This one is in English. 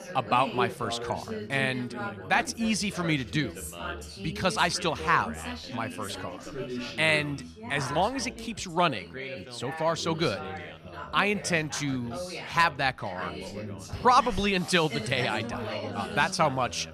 About my first car. And that's easy for me to do because I still have my first car. And as long as it keeps running, and so far so good, I intend to have that car probably until the day I die. Uh, That's how much